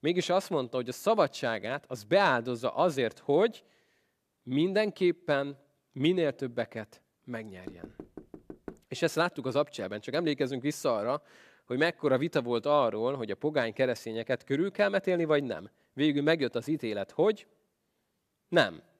Mégis azt mondta, hogy a szabadságát az beáldozza azért, hogy mindenképpen minél többeket megnyerjen. És ezt láttuk az abcselben. Csak emlékezünk vissza arra, hogy mekkora vita volt arról, hogy a pogány keresztényeket körül kell metélni, vagy nem. Végül megjött az ítélet, hogy nem,